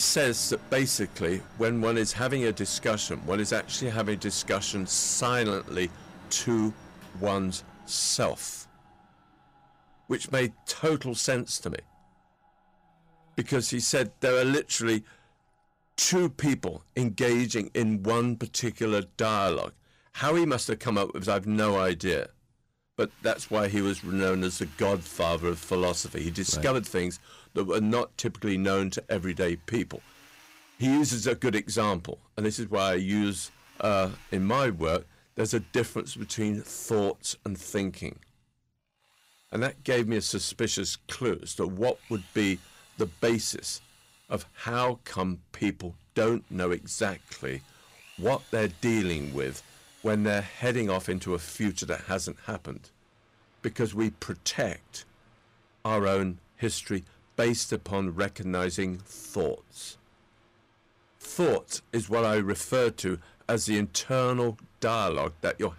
says that basically, when one is having a discussion, one is actually having a discussion silently to one's self, which made total sense to me. Because he said there are literally two people engaging in one particular dialogue. How he must have come up with I have no idea. But that's why he was known as the godfather of philosophy. He discovered right. things that were not typically known to everyday people. He uses a good example, and this is why I use uh, in my work there's a difference between thoughts and thinking. And that gave me a suspicious clue as to what would be the basis of how come people don't know exactly what they're dealing with when they're heading off into a future that hasn't happened because we protect our own history based upon recognizing thoughts. Thought is what I refer to as the internal dialogue that you're